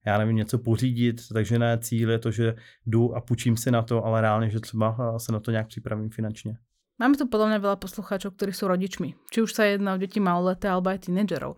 já nevím, něco pořídit, takže ne, cíl je to, že jdu a půjčím si na to, ale reálně, že třeba se na to nějak připravím finančně. Máme tu podle vela veľa poslucháčov, ktorí sú rodičmi. Či už sa jedná o deti maloleté alebo aj tínedžerov.